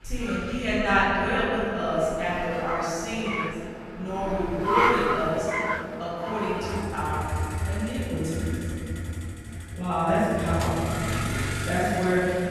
10. He had not dwelt with us after our sins, nor rewarded us according to our iniquities. Wow, that's powerful. That's where,